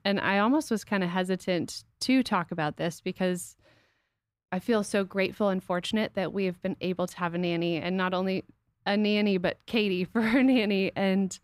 and i almost was kind of hesitant to talk about this because i feel so grateful and fortunate that we have been able to have a nanny and not only a nanny but katie for her nanny and